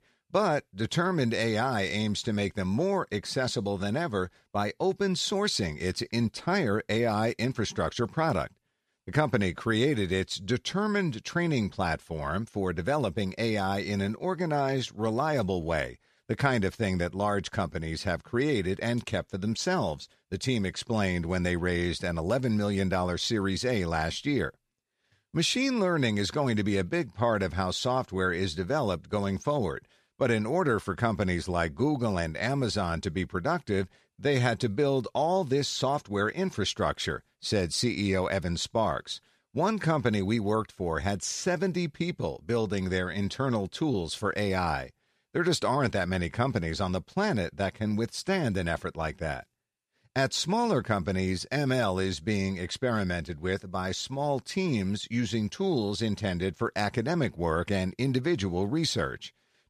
but determined AI aims to make them more accessible than ever by open sourcing its entire AI infrastructure product. The company created its determined training platform for developing AI in an organized, reliable way, the kind of thing that large companies have created and kept for themselves, the team explained when they raised an $11 million Series A last year. Machine learning is going to be a big part of how software is developed going forward. But in order for companies like Google and Amazon to be productive, they had to build all this software infrastructure, said CEO Evan Sparks. One company we worked for had 70 people building their internal tools for AI. There just aren't that many companies on the planet that can withstand an effort like that. At smaller companies, ML is being experimented with by small teams using tools intended for academic work and individual research.